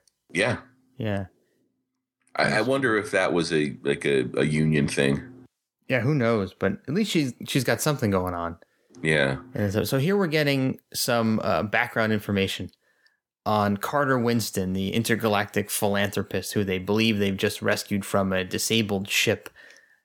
Yeah, yeah. I, I wonder if that was a like a, a union thing. Yeah, who knows? But at least she's she's got something going on. Yeah, and so so here we're getting some uh, background information. On Carter Winston, the intergalactic philanthropist who they believe they've just rescued from a disabled ship.